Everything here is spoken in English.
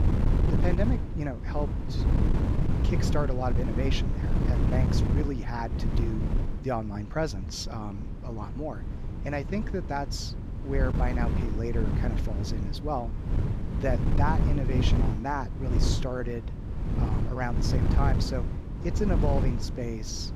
the pandemic you know helped Kickstart a lot of innovation there, and banks really had to do the online presence um, a lot more. And I think that that's where Buy Now Pay Later kind of falls in as well. That that innovation on that really started um, around the same time. So it's an evolving space